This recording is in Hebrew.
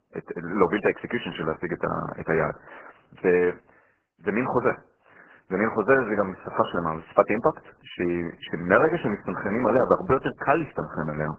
את, להוביל את האקסקיושן של להשיג את, ה- את היעד. וזה מין חוזה. זה מן חוזה, זה גם שפה שלמה, זה שפת אימפקט, ש... שמהרגע שהם שמסתנכרנים עליה, והרבה יותר קל להסתנכרן עליה,